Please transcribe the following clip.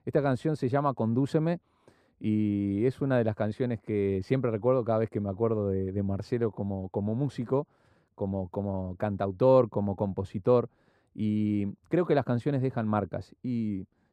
Esta canción se llama Condúceme y es una de las canciones que siempre recuerdo, cada vez que me acuerdo de, de Marcelo como, como músico, como, como cantautor, como compositor, y creo que las canciones dejan marcas y